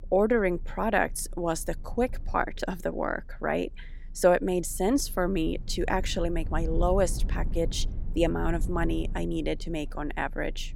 Ordering products was the quick part of the work, right? So, it made sense for me to actually make my lowest package the amount of money I needed to make on average